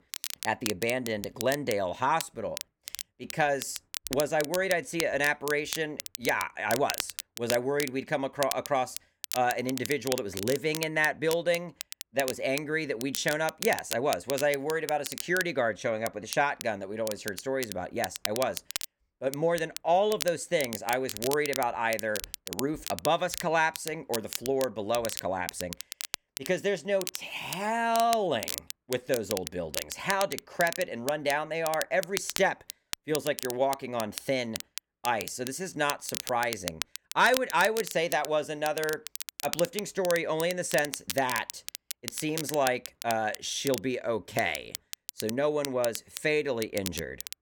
at the abandoned Glendale Hospital. Because was I worried I'd see an apparition? Yeah, I was. Was I worried we'd come acro- across uh, an individual that was living in that building that was angry that we'd shown up? Yes, I was. Was I worried about a security guard showing up with a shotgun that we'd always heard stories about? Yes, I was. But more than all of those things, I was worried about either the roof above us collapsing or the floor below us collapsing, because there's no telling with those old buildings how decrepit and run down they are. Every step feels like you're walking on thin ice. So this is not surprising. I would I would say that was another uplifting story, only in the sense that it seems like uh, she'll be okay. So no one was fatally injured.